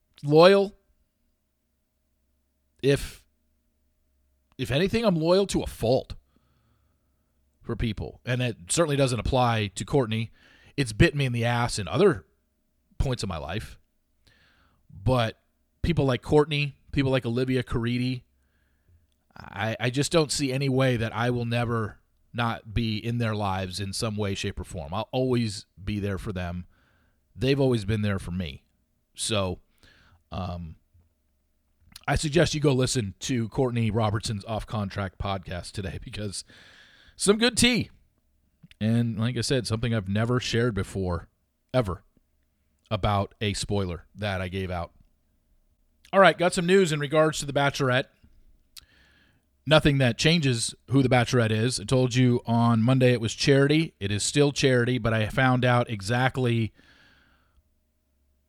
loyal if if anything I'm loyal to a fault for people and it certainly doesn't apply to Courtney. It's bit me in the ass in other points of my life. But people like Courtney, people like Olivia Caridi I, I just don't see any way that I will never not be in their lives in some way, shape, or form. I'll always be there for them. They've always been there for me. So um, I suggest you go listen to Courtney Robertson's off contract podcast today because some good tea. And like I said, something I've never shared before, ever, about a spoiler that I gave out. All right, got some news in regards to the Bachelorette. Nothing that changes who the Bachelorette is. I told you on Monday it was charity. It is still charity, but I found out exactly